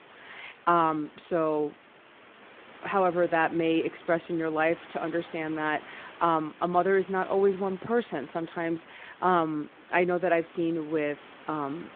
Um, so. However, that may express in your life to understand that um, a mother is not always one person. Sometimes, um, I know that I've seen with um,